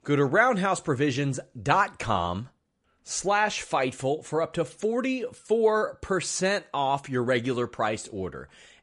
Go to roundhouseprovisions.com slash Fightful for up to 44% off your regular price order.